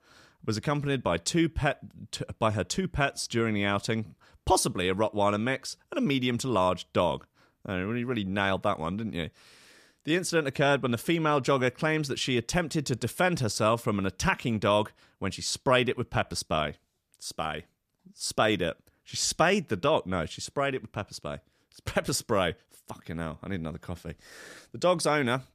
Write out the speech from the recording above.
Was accompanied by, two pet, t- by her two pets During the outing Possibly a Rottweiler mix And a medium to large dog uh, You really nailed that one didn't you The incident occurred when the female jogger Claims that she attempted to defend herself From an attacking dog When she sprayed it with pepper spay, spay. Spayed it she spayed the dog. No, she sprayed it with pepper spray. It's pepper spray. Fucking hell. I need another coffee. The dog's owner,